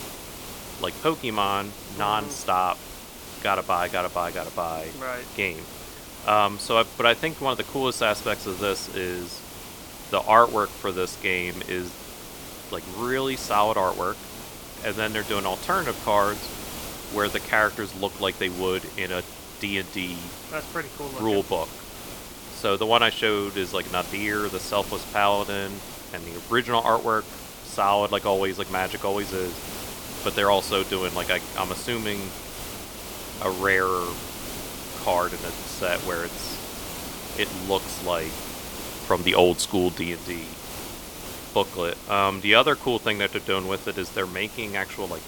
like Pokemon, nonstop, mm-hmm. gotta buy, gotta buy, gotta buy right. game. Um so I, but I think one of the coolest aspects of this is the artwork for this game is like really solid artwork. And then they're doing alternative cards where the characters look like they would in a and d that's pretty cool looking. rule book so the one I showed is like nadir the selfless paladin and the original artwork solid like always like magic always is but they're also doing like I am assuming a rare card in a set where it's it looks like from the old school D and d booklet um the other cool thing that they're doing with it is they're making actual